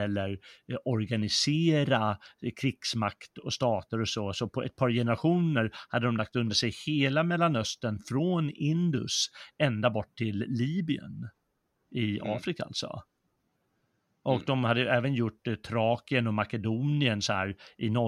eh, organisera krigsmakt och stater och så. Så på ett par generationer hade de lagt under sig hela Mellanöstern från Indus ända bort till Libyen i Afrika mm. alltså. Och mm. de hade även gjort eh, Traken och Makedonien så här i